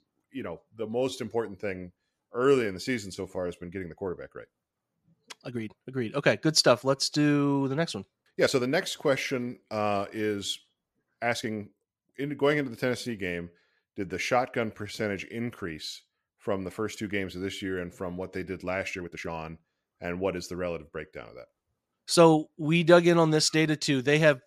you know the most important thing early in the season so far has been getting the quarterback right agreed agreed okay good stuff let's do the next one yeah so the next question uh is asking in, going into the tennessee game did the shotgun percentage increase from the first two games of this year, and from what they did last year with the Sean? And what is the relative breakdown of that? So we dug in on this data too. They have